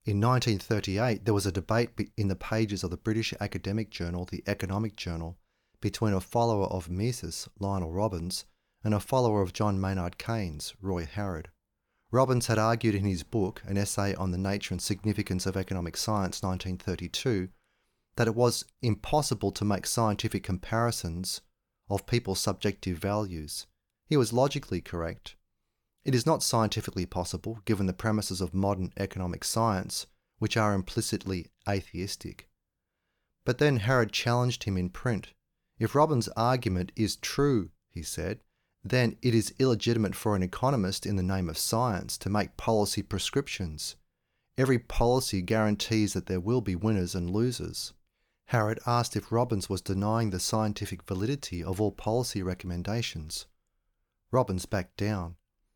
In 1938, there was a debate in the pages of the British academic journal, The Economic Journal, between a follower of Mises, Lionel Robbins, and a follower of John Maynard Keynes, Roy Harrod. Robbins had argued in his book, An Essay on the Nature and Significance of Economic Science, 1932, that it was impossible to make scientific comparisons of people's subjective values. He was logically correct. It is not scientifically possible, given the premises of modern economic science, which are implicitly atheistic. But then Harrod challenged him in print. If Robbins' argument is true, he said, then it is illegitimate for an economist in the name of science to make policy prescriptions. Every policy guarantees that there will be winners and losers. Harrod asked if Robbins was denying the scientific validity of all policy recommendations. Robbins backed down.